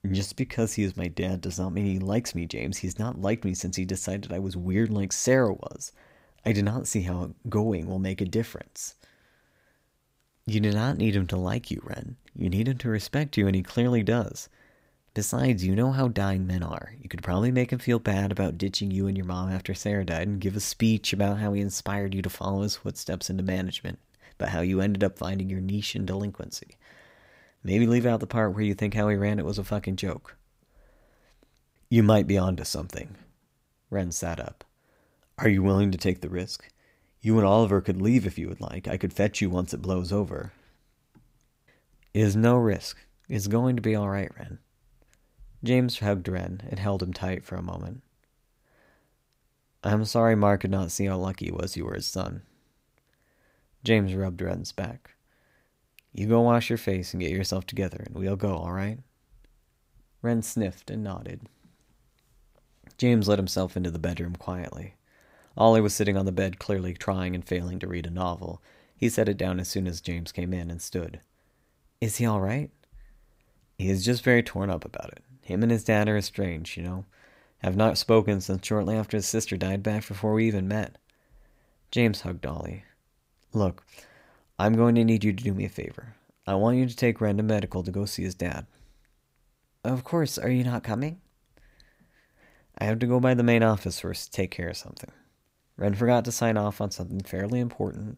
and just because he is my dad does not mean he likes me james he's not liked me since he decided i was weird like sarah was. i do not see how going will make a difference you do not need him to like you ren you need him to respect you and he clearly does besides you know how dying men are you could probably make him feel bad about ditching you and your mom after sarah died and give a speech about how he inspired you to follow his footsteps into management. But how you ended up finding your niche in delinquency. Maybe leave out the part where you think how he ran it was a fucking joke. You might be onto something. Ren sat up. Are you willing to take the risk? You and Oliver could leave if you would like. I could fetch you once it blows over. It is no risk. It is going to be all right, Ren. James hugged Ren and held him tight for a moment. I am sorry Mark could not see how lucky he was you were his son. James rubbed Wren's back. You go wash your face and get yourself together, and we'll go, all right? Wren sniffed and nodded. James let himself into the bedroom quietly. Ollie was sitting on the bed, clearly trying and failing to read a novel. He set it down as soon as James came in and stood. Is he all right? He is just very torn up about it. Him and his dad are estranged, you know. Have not spoken since shortly after his sister died back before we even met. James hugged Ollie. Look, I'm going to need you to do me a favor. I want you to take Ren to medical to go see his dad. Of course, are you not coming? I have to go by the main office first to take care of something. Ren forgot to sign off on something fairly important,